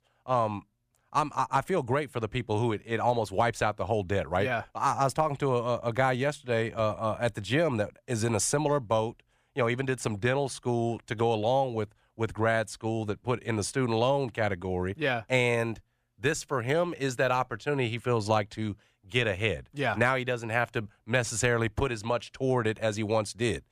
Um, I'm, I feel great for the people who it, it almost wipes out the whole debt, right? Yeah. I, I was talking to a, a guy yesterday uh, uh, at the gym that is in a similar boat. You know, even did some dental school to go along with, with grad school that put in the student loan category. Yeah. And this for him is that opportunity he feels like to get ahead. Yeah. Now he doesn't have to necessarily put as much toward it as he once did.